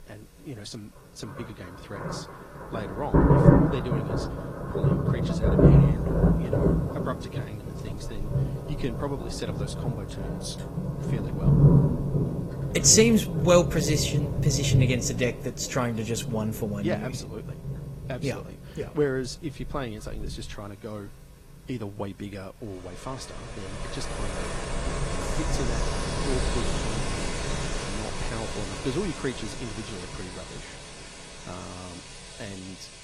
and you know some, some bigger game threats later on. if all they're doing is pulling creatures out of your hand or, you know, abrupt decaying them and things, then you can probably set up those combo turns. Fairly well. It seems well positioned positioned against a deck that's trying to just one for one. Yeah, new. absolutely, absolutely. Yeah. yeah. Whereas if you're playing against something that's just trying to go either way bigger or way faster, then it just kind of it fits in that awkward kind of not powerful enough because all your creatures individually are pretty rubbish, um, and